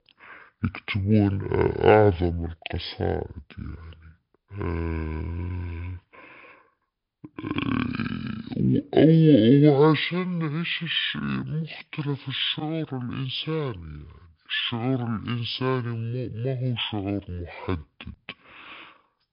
يكتبون اعظم القصائد يعني وعشان نعيش مختلف الشعور الانساني يعني الشعور الانساني ما هو شعور محدد